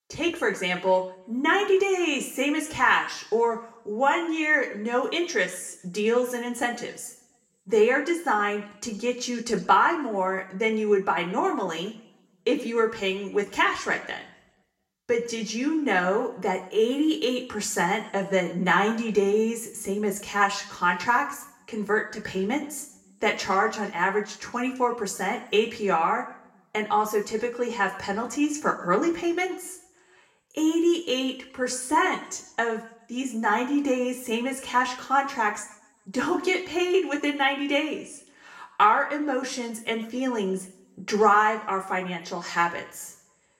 Take, for example, 90 days same as cash or one year no interest deals and incentives. They are designed to get you to buy more than you would buy normally if you were paying with cash right then. But did you know that 88% of the 90 days same as cash contracts convert to payments that charge on average 24% APR and also typically have penalties for early payments? 88% of these 90 days same as cash contracts don't get paid within 90 days. Our emotions and feelings drive our financial habits.